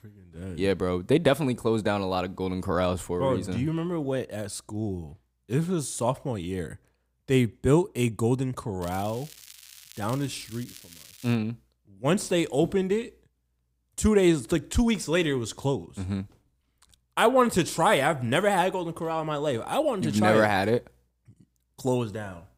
dead. yeah bro. They definitely closed down a lot of golden corrals for bro, a Bro do you remember what at school it was sophomore year they built a golden corral down the street from us. Mm-hmm. Once they opened it two days like two weeks later it was closed. Mm-hmm. I wanted to try it. I've never had a golden corral in my life. I wanted You've to try never had it. Closed down.